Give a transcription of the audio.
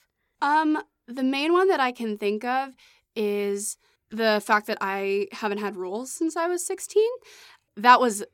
Um, the main one that I can think of is. The fact that I haven't had rules since I was 16. That was